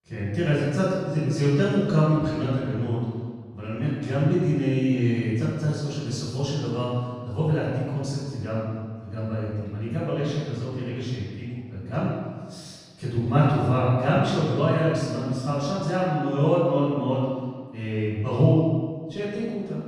כן, תראה, זה קצת, זה, זה יותר מורכב מבחינת הגנות, אבל אני אומר, גם בדיני, צר, צריך לזכור שבסופו של דבר, לבוא ולהעתיק קונספט זה גם, גם בעייתי. אם אני אגע ברשת הזאת, רגע שהעתיקו אותה, גם כדוגמה טובה, גם כשעוד לא היה להם סימן מסחר, שם זה היה מאוד מאוד מאוד אה, ברור שהעתיקו אותה.